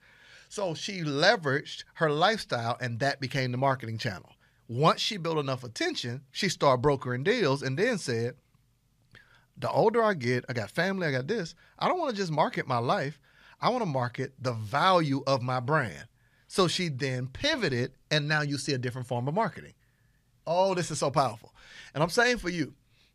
so she leveraged her lifestyle and that became the marketing channel. Once she built enough attention, she started brokering deals and then said, The older I get, I got family, I got this. I don't wanna just market my life, I wanna market the value of my brand. So she then pivoted, and now you see a different form of marketing. Oh, this is so powerful. And I'm saying for you,